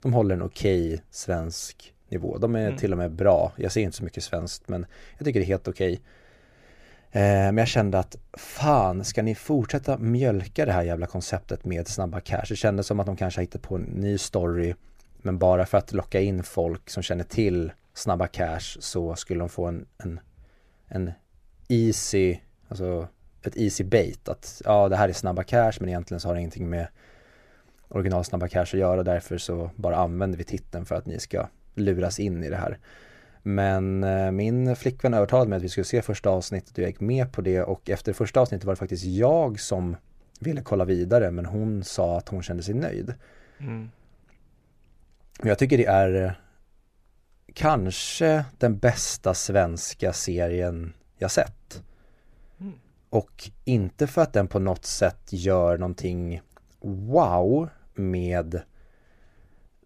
de håller en okej okay svensk Nivå. De är mm. till och med bra. Jag ser inte så mycket svenskt men jag tycker det är helt okej. Okay. Eh, men jag kände att fan, ska ni fortsätta mjölka det här jävla konceptet med snabba cash? Det kändes som att de kanske har hittat på en ny story. Men bara för att locka in folk som känner till snabba cash så skulle de få en, en, en easy, alltså ett easy bait. Att, ja, det här är snabba cash men egentligen så har det ingenting med original snabba cash att göra. Därför så bara använder vi titeln för att ni ska luras in i det här. Men min flickvän övertalade mig att vi skulle se första avsnittet och jag gick med på det och efter första avsnittet var det faktiskt jag som ville kolla vidare men hon sa att hon kände sig nöjd. Mm. Jag tycker det är kanske den bästa svenska serien jag sett. Mm. Och inte för att den på något sätt gör någonting wow med